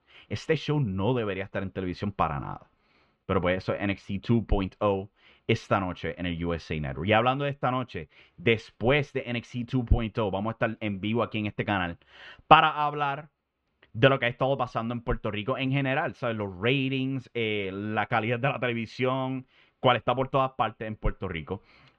Este show no debería estar en televisión para nada. Pero pues eso es NXT 2.0 esta noche en el USA Network. Y hablando de esta noche, después de NXT 2.0, vamos a estar en vivo aquí en este canal para hablar de lo que ha estado pasando en Puerto Rico en general. ¿Sabes? Los ratings, eh, la calidad de la televisión, cuál está por todas partes en Puerto Rico.